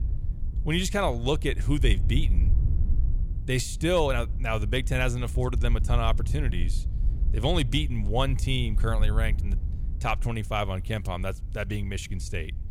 when you just kind of look at who they've beaten, they still, now, now the Big Ten hasn't afforded them a ton of opportunities. They've only beaten one team currently ranked in the top twenty five on Kempom, that's that being Michigan state